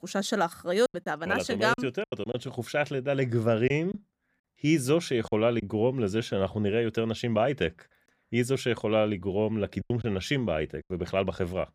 של האחריות ואת ההבנה שגם את אומרת יותר את אומרת שחופשת לידה לגברים. היא זו שיכולה לגרום לזה שאנחנו נראה יותר נשים בהייטק. היא זו שיכולה לגרום לקידום של נשים בהייטק ובכלל בחברה.